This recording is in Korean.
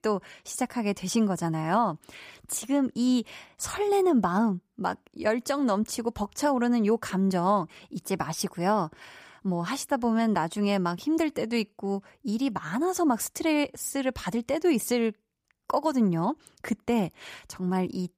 시작하게 되신 거잖아요. 지금 이 설레는 마음, 막 열정 넘치고 벅차 오르는 요 감정 잊지 마시고요. 뭐 하시다 보면 나중에 막 힘들 때도 있고 일이 많아서 막 스트레스를 받을 때도 있을 거거든요. 그 때, 정말 이